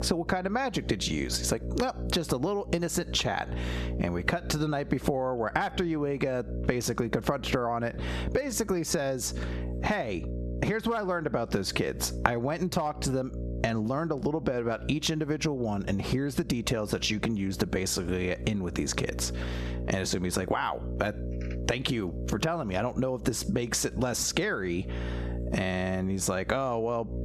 So what kind of magic did you use? He's like, Well, oh, just a little innocent chat. And we cut to the night before where after Uega basically confronted her on it, basically says, Hey, here's what I learned about those kids. I went and talked to them and learned a little bit about each individual one, and here's the details that you can use to basically get in with these kids and assume he's like wow that, thank you for telling me i don't know if this makes it less scary and he's like oh well